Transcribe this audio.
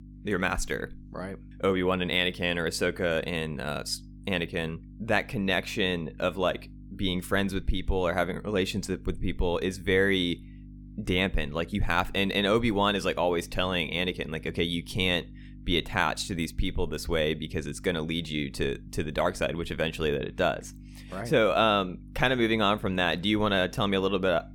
Your master, right? Obi-Wan and Anakin or Ahsoka and uh, Anakin, that connection of like being friends with people or having a relationship with people is very dampened. Like you have and, and Obi-Wan is like always telling Anakin like, OK, you can't be attached to these people this way because it's going to lead you to to the dark side, which eventually that it does. Right. so um kind of moving on from that do you want to tell me a little bit